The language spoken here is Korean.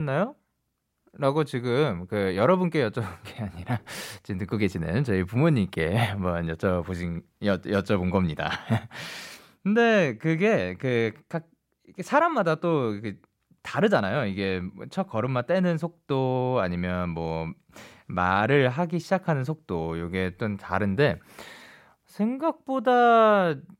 라고 지금, 그, 여러분께 여쭤본 게 아니라, 지금 듣고 계시는 저희 부모님께 한번 여쭤보신, 여, 쭤본 겁니다. 근데, 그게, 그, 각, 사람마다 또, 그 다르잖아요? 이게, 첫 걸음마 떼는 속도, 아니면 뭐, 말을 하기 시작하는 속도, 요게 또 다른데, 생각보다,